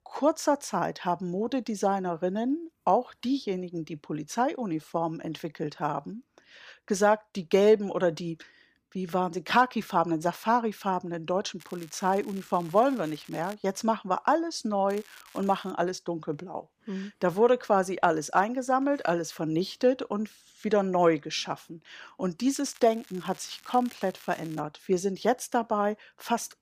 kurzer Zeit haben Modedesignerinnen, auch diejenigen, die Polizeiuniformen entwickelt haben, gesagt: Die gelben oder die die, die Kaki-farbenen, Safari-farbenen deutschen Polizeiuniformen wollen wir nicht mehr. Jetzt machen wir alles neu und machen alles dunkelblau. Mhm. Da wurde quasi alles eingesammelt, alles vernichtet und wieder neu geschaffen. Und dieses Denken hat sich komplett verändert. Wir sind jetzt dabei, fast